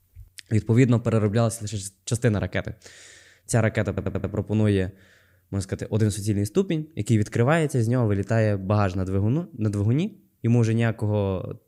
Відповідно, перероблялася лише частина ракети. Ця ракета пропонує, можна сказати, один суцільний ступінь, який відкривається з нього вилітає багаж на, двигуну, на двигуні. Йому вже ніякого